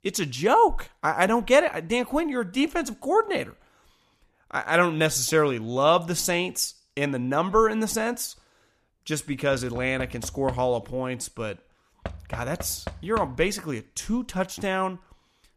it's a joke. I, I don't get it. Dan Quinn, you're a defensive coordinator. I, I don't necessarily love the Saints in the number, in the sense, just because Atlanta can score hollow points, but. God, that's you're on basically a two touchdown,